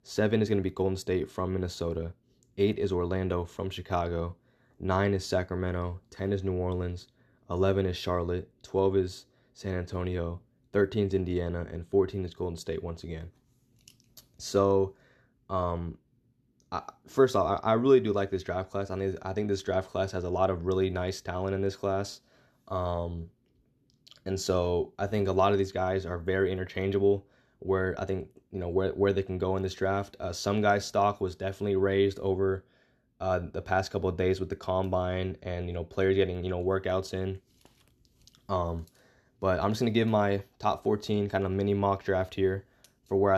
Seven is going to be Golden State from Minnesota. Eight is Orlando from Chicago. Nine is Sacramento. Ten is New Orleans. Eleven is Charlotte. Twelve is San Antonio. Thirteen is Indiana. And fourteen is Golden State once again. So, um,. I, first off, I, I really do like this draft class. I, mean, I think this draft class has a lot of really nice talent in this class. Um, and so I think a lot of these guys are very interchangeable where I think, you know, where, where they can go in this draft. Uh, some guys' stock was definitely raised over uh, the past couple of days with the combine and, you know, players getting, you know, workouts in. Um, but I'm just going to give my top 14 kind of mini mock draft here for where